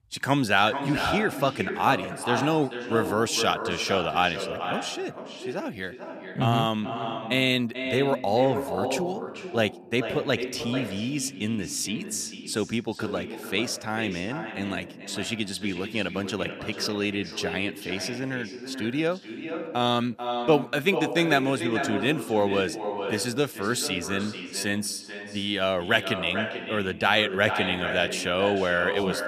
she comes out, you hear fucking audience. There's no reverse shot to show the audience. You're like, oh shit. She's out here. Mm-hmm. Um, and they were all virtual. Like they put like TVs in the seats so people could like FaceTime in and like so she could just be looking at a bunch of like pixelated giant faces in her studio. Um, but I think the thing that most people tuned in for was this is the first season since the uh, reckoning or the diet reckoning of that show where it mm-hmm. was